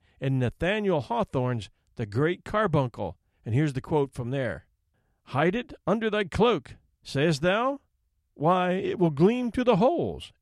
in Nathaniel Hawthorne's The Great Carbuncle, and here's the quote from there. Hide it under thy cloak, sayest thou? Why it will gleam to the holes